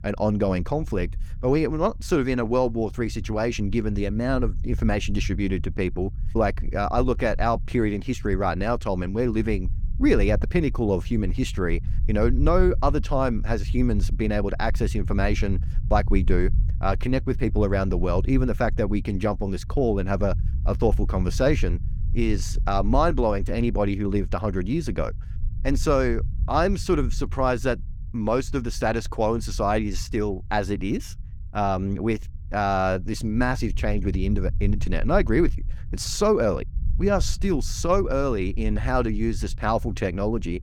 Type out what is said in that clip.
an ongoing conflict, but we're not sort of in a World War III situation given the amount of information distributed to people. Like uh, I look at our period in history right now, Tom, and we're living really at the pinnacle of human history. You know, no other time has humans been able to access information like we do. Uh, connect with people around the world, even the fact that we can jump on this call and have a, a thoughtful conversation is uh, mind blowing to anybody who lived 100 years ago. And so I'm sort of surprised that most of the status quo in society is still as it is um, with uh, this massive change with the ind- internet. And I agree with you, it's so early. We are still so early in how to use this powerful technology.